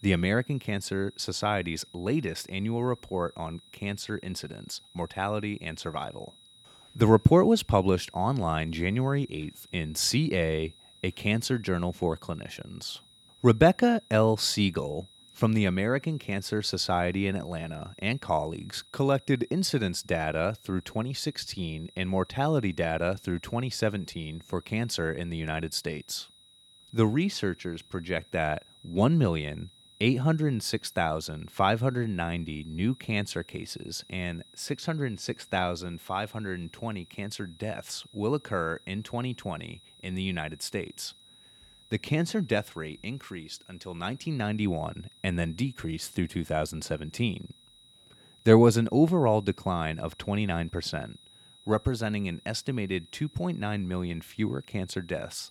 the American Cancer Society's latest annual report on cancer incidence, mortality, and survival. The report was published online January 8th in CA. A Cancer Journal for Clinicians. Rebecca L. Siegel from the American Cancer Society in Atlanta and colleagues collected incidence data through 2016 and mortality data through 2017 for cancer in the United States. The researchers project that 1 million 806,590 new cancer cases and 606,520 cancer deaths will occur in 2020 in the United States. The cancer death rate increased until 1991 and then decreased through 2017. There was an overall decline of 29%, representing an estimated 2.9 million fewer cancer deaths